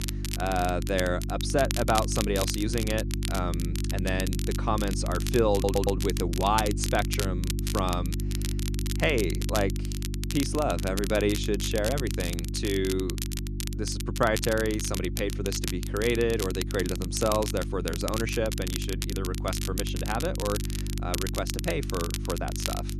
uh, they're upset about somebody else using it um, and then the comments are filled with a wide spectrum from hey, like peace love everybody should share everything to this is proprietary, somebody paid for this to be created, or they created it themselves, therefore there's ownership, and you should either request permission to have it, or uh, request to pay for, for that stuff.